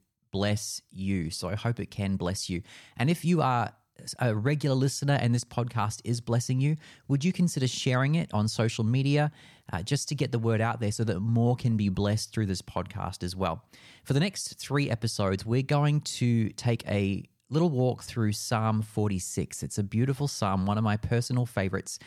bless you. So I hope it can bless you. And if you are a regular listener and this podcast is blessing you would you consider sharing it on social media uh, just to get the word out there so that more can be blessed through this podcast as well for the next three episodes we're going to take a little walk through psalm 46 it's a beautiful psalm one of my personal favourites